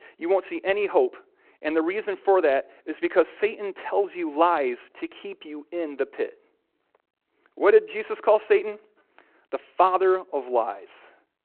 You won't see any hope, and the reason for that is because Satan tells you lies to keep you in the pit. What did Jesus call Satan? The father of lies.